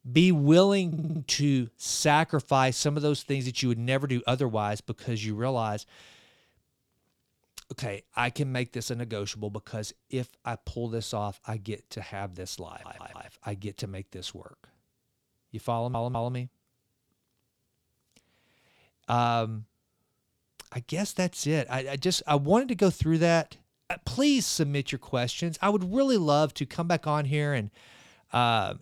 Be willing to sacrifice some of those things that you would never do otherwise, because you realize, okay, I can make this a negotiable. Because if I pull this off, I get to have this life. I get to make this work. You follow me? Um, I guess that's it. I, I just I wanted to go through that please submit your questions i would really love to come back on here and